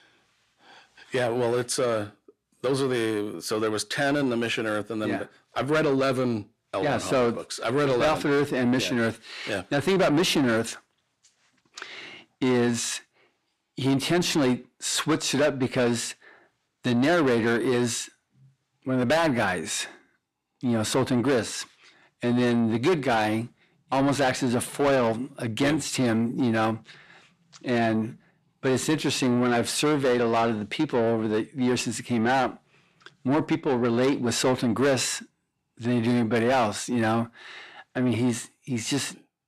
Yeah, well, it's uh those are the so there was ten in the Mission Earth, and then yeah. I've read eleven. Elton yeah, Homer so books. I've read a lot of Earth and Mission yeah. Earth. Yeah. Now the thing about Mission Earth is he intentionally switched it up because the narrator is one of the bad guys, you know, Sultan Griss. And then the good guy almost acts as a foil against yeah. him, you know. And but it's interesting when I've surveyed a lot of the people over the years since it came out, more people relate with Sultan Griss. Than do anybody else, you know. I mean, he's he's just